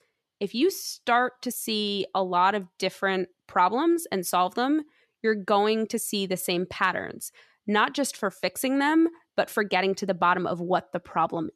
if you start to see a lot of different problems and solve them, you're going to see the same patterns, not just for fixing them, but for getting to the bottom of what the problem